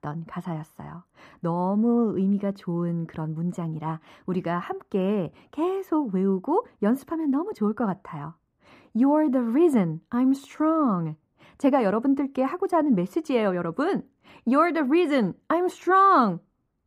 가사였어요. 너무 의미가 좋은 그런 문장이라 우리가 함께 계속 외우고 연습하면 너무 좋을 것 같아요. You're the reason I'm strong. 제가 여러분들께 하고자 하는 메시지예요, 여러분. You're the reason I'm strong.